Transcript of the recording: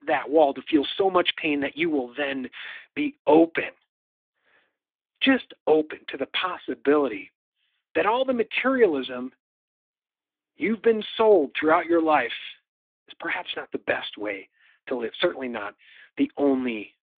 that wall to feel so much pain that you will then be open? Just open to the possibility that all the materialism you've been sold throughout your life is perhaps not the best way to live, certainly not the only